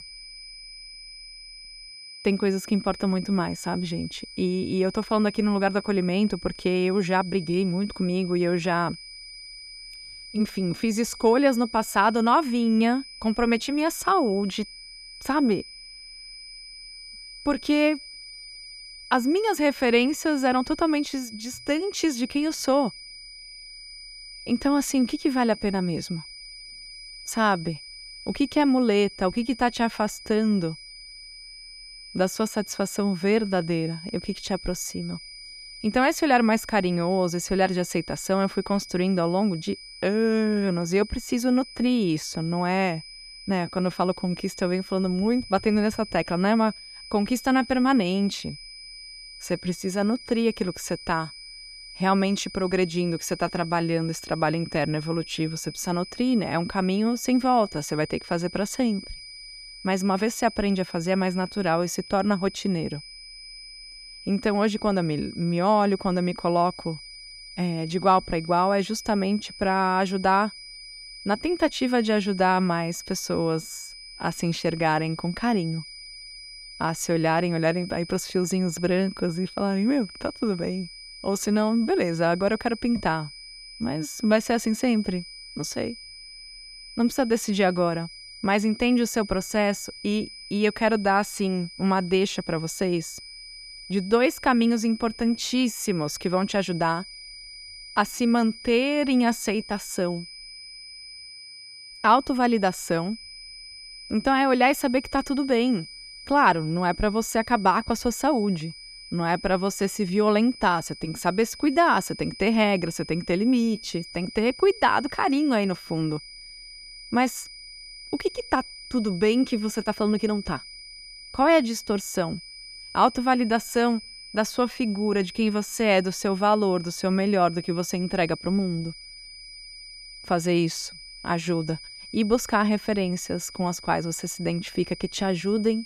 Tem coisas que importam muito mais, sabe, gente? E, e eu tô falando aqui no lugar do acolhimento, porque eu já briguei muito comigo e eu já. Enfim, fiz escolhas no passado novinha, comprometi minha saúde, sabe? Porque as minhas referências eram totalmente distantes de quem eu sou. Então, assim, o que, que vale a pena mesmo? Sabe? O que, que é muleta? O que está que te afastando da sua satisfação verdadeira? E o que, que te aproxima? Então, esse olhar mais carinhoso, esse olhar de aceitação, eu fui construindo ao longo de anos. E eu preciso nutrir isso. Não é, né? Quando eu falo conquista, eu venho falando muito, batendo nessa tecla. Não é uma... conquista não é permanente. Você precisa nutrir aquilo que você está realmente progredindo, que você está trabalhando esse trabalho interno evolutivo, você precisa nutrir, né? É um caminho sem volta, você vai ter que fazer para sempre. Mas uma vez que você aprende a fazer, é mais natural e se torna rotineiro. Então, hoje, quando eu me olho, quando eu me coloco é, de igual para igual, é justamente para ajudar, na tentativa de ajudar mais pessoas a se enxergarem com carinho, a se olharem, olharem para os fiozinhos brancos e falarem, meu, tá tudo bem. Ou senão, beleza, agora eu quero pintar, mas vai ser assim sempre, não sei. Não precisa decidir agora, mas entende o seu processo e, e eu quero dar, assim, uma deixa para vocês de dois caminhos importantíssimos que vão te ajudar a se manter em aceitação. Autovalidação, então é olhar e saber que tá tudo bem. Claro, não é para você acabar com a sua saúde. Não é pra você se violentar, você tem que saber se cuidar, você tem que ter regras, você tem que ter limite, tem que ter cuidado, carinho aí no fundo. Mas o que que tá tudo bem que você tá falando que não tá? Qual é a distorção? A autovalidação da sua figura, de quem você é, do seu valor, do seu melhor, do que você entrega para o mundo? Fazer isso ajuda e buscar referências com as quais você se identifica que te ajudem